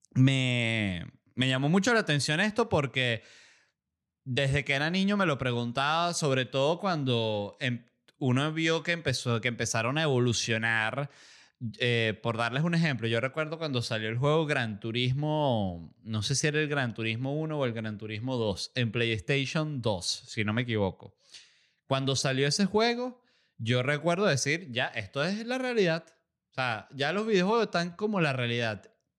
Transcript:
me, me llamó mucho la atención esto porque desde que era niño me lo preguntaba sobre todo cuando em- uno vio que, empezó, que empezaron a evolucionar. Eh, por darles un ejemplo, yo recuerdo cuando salió el juego Gran Turismo, no sé si era el Gran Turismo 1 o el Gran Turismo 2, en PlayStation 2, si no me equivoco. Cuando salió ese juego, yo recuerdo decir, ya, esto es la realidad, o sea, ya los videojuegos están como la realidad.